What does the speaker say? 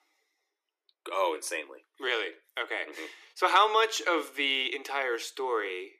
oh insanely really okay mm-hmm. so how much of the entire story